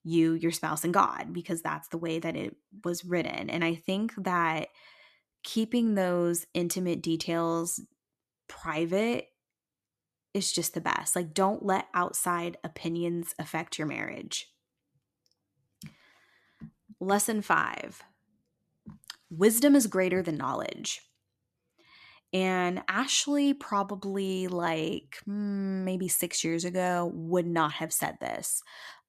you, your spouse, and God, because that's the way that it was written. And I think that keeping those intimate details private. Is just the best like don't let outside opinions affect your marriage lesson five wisdom is greater than knowledge and ashley probably like maybe six years ago would not have said this